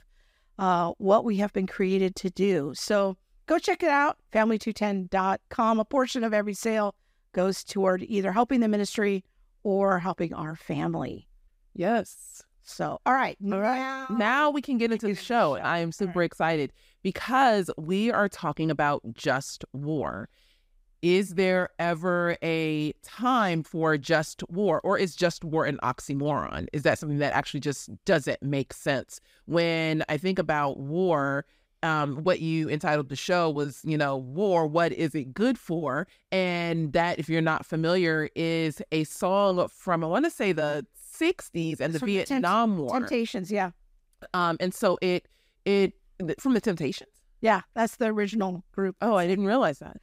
uh, what we have been created to do. So go check it out, family210.com. A portion of every sale goes toward either helping the ministry or helping our family. Yes. So, all right. All right. Now we can, we can get into the, get the, into the, the show. show. I am super excited because we are talking about just war. Is there ever a time for just war, or is just war an oxymoron? Is that something that actually just doesn't make sense? When I think about war, um, what you entitled the show was, you know, war. What is it good for? And that, if you're not familiar, is a song from I want to say the '60s and it's the Vietnam the temp- War. Temptations, yeah. Um, and so it, it from the Temptations. Yeah, that's the original group. Oh, I didn't realize that.